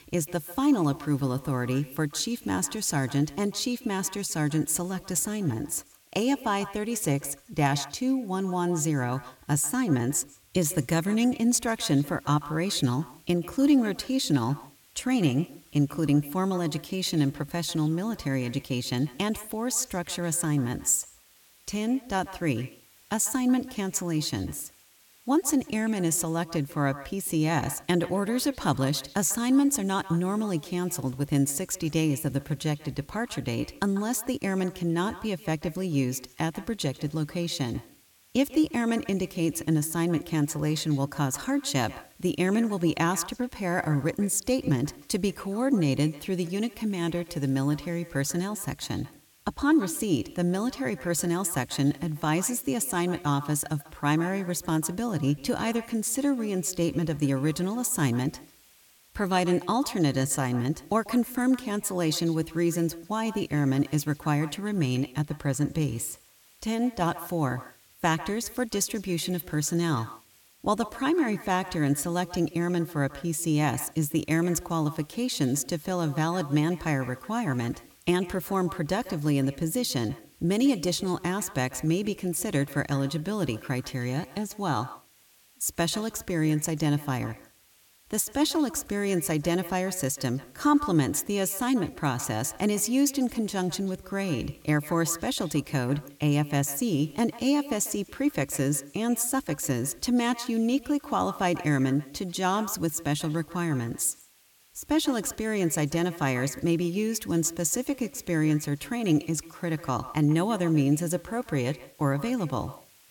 is the final approval authority for Chief Master Sergeant and Chief Master Sergeant select assignments. AFI 36 2110 Assignments is the governing instruction for operational, including rotational, training, including formal education and professional military education, and force structure assignments. 10.3 Assignment Cancellations once an airman is selected for a PCS and orders are published, assignments are not normally canceled within 60 days of the projected departure date unless the airman cannot be effectively used at the projected location. If the airman indicates an assignment cancellation will cause hardship, the airman will be asked to prepare a written statement to be coordinated through the unit commander to the military personnel section. Upon receipt, the Military Personnel Section advises the Assignment Office of Primary Responsibility to either consider reinstatement of the original assignment, provide an alternate assignment, or confirm cancellation with reasons why the Airman is required to remain at the present base. 10.4 Factors for Distribution of Personnel While the primary factor in selecting Airmen for a PCS is the Airman's qualifications to fill a valid manpower requirement, and perform productively in the position, many additional aspects may be considered for eligibility criteria as well. Special Experience Identifier The Special Experience Identifier system complements the assignment process and is used in conjunction with grade, Air Force Specialty Code, AFSC, and AFSC prefixes and suffixes to match uniquely qualified airmen to jobs with special requirements. Special experience identifiers may be used when specific experience or training is critical and no other means is appropriate or available.